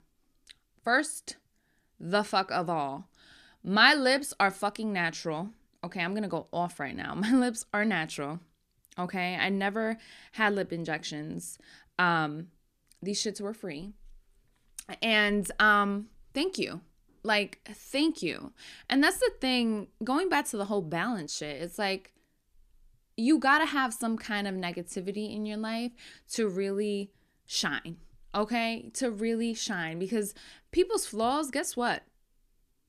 first the fuck of all. My lips are fucking natural. Okay, I'm going to go off right now. My lips are natural. Okay, I never had lip injections. Um, these shits were free. And um, thank you. Like, thank you. And that's the thing going back to the whole balance shit, it's like you gotta have some kind of negativity in your life to really shine. Okay, to really shine because people's flaws, guess what?